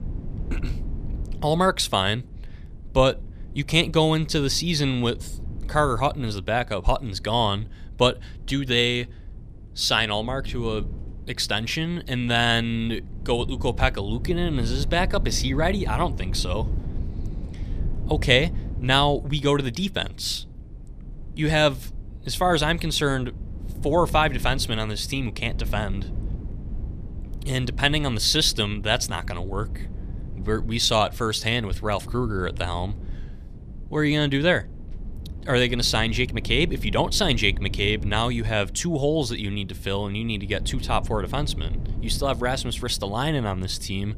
All marks fine, but you can't go into the season with Carter Hutton as the backup. Hutton's gone. But do they sign Allmark to a extension and then go with Luko pekka Lukin, and is his backup? Is he ready? I don't think so. Okay, now we go to the defense. You have, as far as I'm concerned, four or five defensemen on this team who can't defend, and depending on the system, that's not going to work. We saw it firsthand with Ralph Kruger at the helm. What are you going to do there? Are they going to sign Jake McCabe? If you don't sign Jake McCabe, now you have two holes that you need to fill, and you need to get two top four defensemen. You still have Rasmus in on this team,